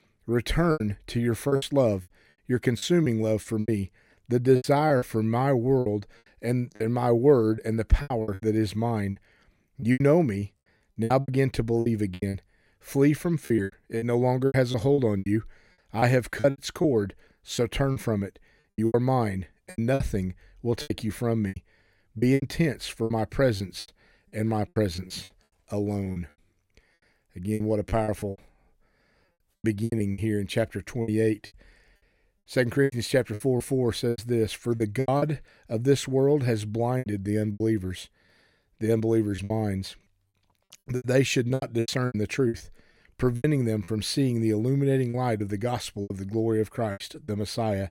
return to your first love your consuming love for me the desire for my world and, and my word and the power that is mine. you know me now begin to believe again flee from fear it no longer has a hold on you i have cut its cord so turn from it you are mine and nothing will take you from me be intense for my presence and my presence alone again what a powerful beginning here in chapter twenty eight second corinthians chapter four four says this for the god of this world has blinded the unbelievers the unbelievers minds. that they should not discern the truth preventing them from seeing the illuminating light of the gospel of the glory of christ the messiah